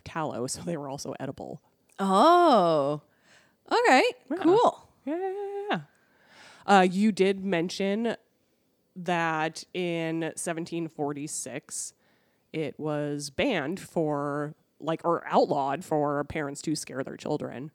tallow, so they were also edible. Oh. All right. We're cool. cool. Yay. Uh, you did mention that in 1746, it was banned for, like, or outlawed for parents to scare their children